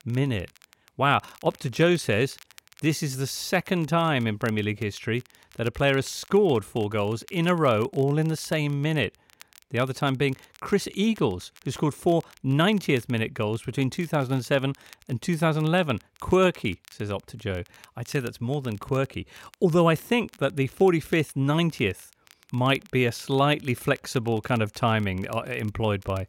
minute Wow. Up to Joe says, this is the second time in Premier League history that a player has scored four goals in a row all in the same minute. The other time being Chris Eagles, who scored four 90th minute goals between 2007 and 2011. Quirky, says Up to Joe. I'd say that's more than quirky. Although I think that the 45th, 90th might be a slightly flexible kind of timing employed by